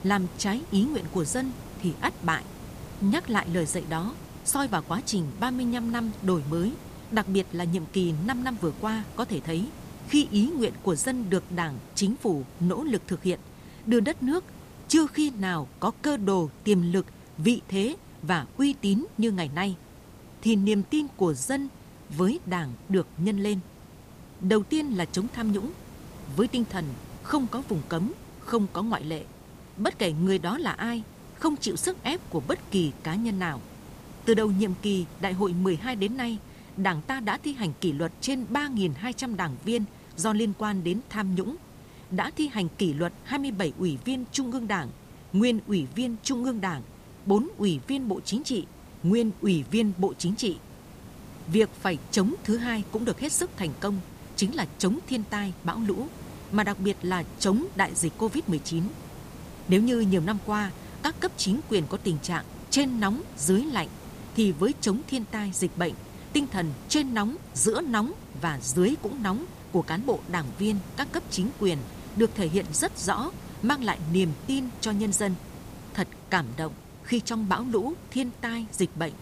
làm trái ý nguyện của dân thì ắt bại." Nhắc lại lời dạy đó, soi vào quá trình 35 năm đổi mới, đặc biệt là nhiệm kỳ 5 năm vừa qua có thể thấy, khi ý nguyện của dân được Đảng, chính phủ nỗ lực thực hiện, đưa đất nước chưa khi nào có cơ đồ, tiềm lực, vị thế và uy tín như ngày nay thì niềm tin của dân với đảng được nhân lên. Đầu tiên là chống tham nhũng, với tinh thần không có vùng cấm, không có ngoại lệ. Bất kể người đó là ai, không chịu sức ép của bất kỳ cá nhân nào. Từ đầu nhiệm kỳ đại hội 12 đến nay, đảng ta đã thi hành kỷ luật trên 3.200 đảng viên do liên quan đến tham nhũng. Đã thi hành kỷ luật 27 ủy viên Trung ương Đảng, nguyên ủy viên Trung ương Đảng, 4 ủy viên Bộ Chính trị, nguyên ủy viên bộ chính trị. Việc phải chống thứ hai cũng được hết sức thành công, chính là chống thiên tai bão lũ mà đặc biệt là chống đại dịch Covid-19. Nếu như nhiều năm qua các cấp chính quyền có tình trạng trên nóng dưới lạnh thì với chống thiên tai dịch bệnh, tinh thần trên nóng, giữa nóng và dưới cũng nóng của cán bộ đảng viên các cấp chính quyền được thể hiện rất rõ, mang lại niềm tin cho nhân dân, thật cảm động. Khi trong bão lũ, thiên tai dịch bệnh,